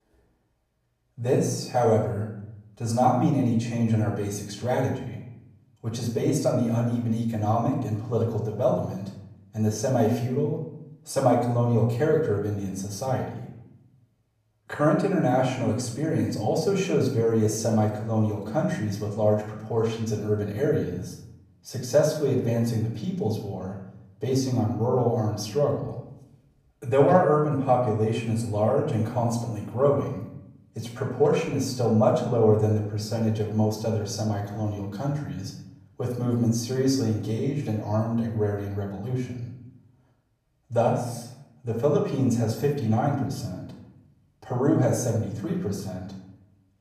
This however does not mean any change in our basic strategy which is based on the uneven economic and political development and the semi-feudal semi-colonial character of Indian society. Current international experience also shows various semi-colonial countries with large proportions in urban areas successfully advancing the people's war basing on rural armed struggle. Though our urban population is large and constantly growing, its proportion is still much lower than the percentage of most other semi colonial countries with movements seriously engaged in armed agrarian revolution. Thus, the Philippines has 59%, Peru has